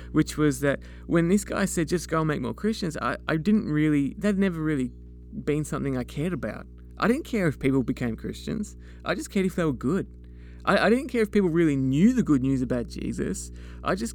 which was that when this guy said, just go and make more Christians, I, I didn't really, that never really been something I cared about. I didn't care if people became Christians. I just cared if they were good. I, I didn't care if people really knew the good news about Jesus. I just